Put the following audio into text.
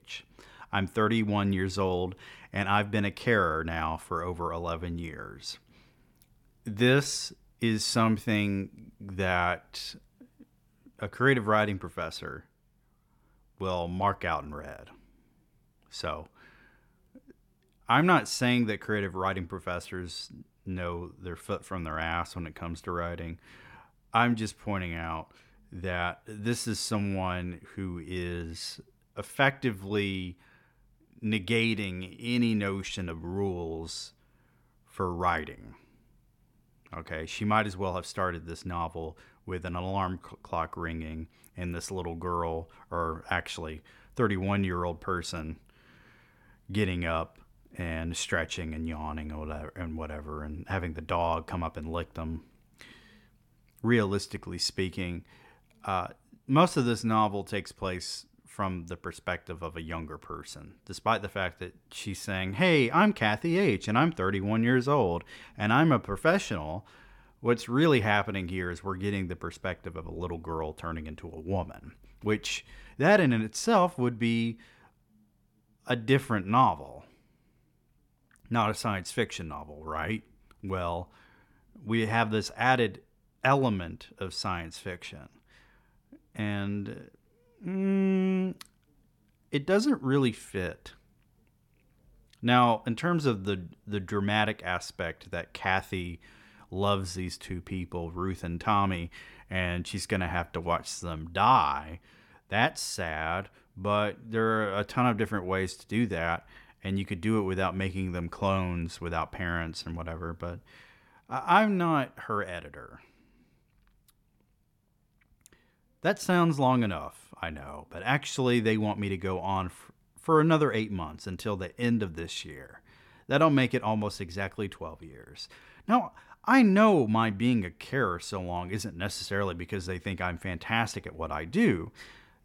h i'm 31 years old and i've been a carer now for over 11 years this is something that a creative writing professor will mark out in red so i'm not saying that creative writing professors Know their foot from their ass when it comes to writing. I'm just pointing out that this is someone who is effectively negating any notion of rules for writing. Okay, she might as well have started this novel with an alarm clock ringing and this little girl, or actually 31 year old person, getting up and stretching and yawning and whatever and having the dog come up and lick them. realistically speaking, uh, most of this novel takes place from the perspective of a younger person, despite the fact that she's saying, hey, i'm kathy h., and i'm 31 years old, and i'm a professional. what's really happening here is we're getting the perspective of a little girl turning into a woman, which that in itself would be a different novel not a science fiction novel, right? Well, we have this added element of science fiction and mm, it doesn't really fit. Now, in terms of the the dramatic aspect that Kathy loves these two people, Ruth and Tommy, and she's going to have to watch them die, that's sad, but there are a ton of different ways to do that. And you could do it without making them clones without parents and whatever, but I'm not her editor. That sounds long enough, I know, but actually, they want me to go on f- for another eight months until the end of this year. That'll make it almost exactly 12 years. Now, I know my being a carer so long isn't necessarily because they think I'm fantastic at what I do.